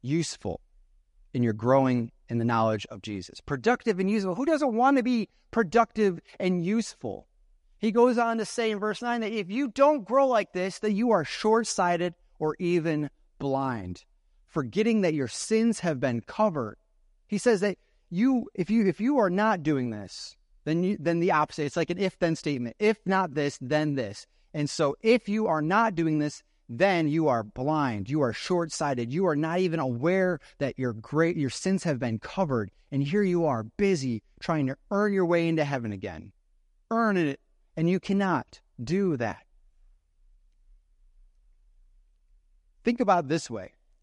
useful in you're growing in the knowledge of jesus productive and useful who doesn't want to be productive and useful he goes on to say in verse 9 that if you don't grow like this that you are short-sighted or even blind forgetting that your sins have been covered he says that you if you if you are not doing this then you, then the opposite it's like an if then statement if not this then this and so if you are not doing this then you are blind. You are short-sighted. You are not even aware that your great your sins have been covered, and here you are busy trying to earn your way into heaven again, earning it, and you cannot do that. Think about it this way: